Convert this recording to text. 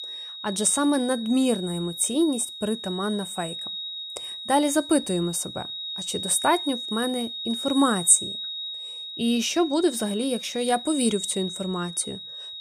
Адже саме надмірна емоційність притаманна фейкам. Далі запитуємо себе, а чи достатньо в мене інформації? І що буде взагалі, якщо я повірю в цю інформацію?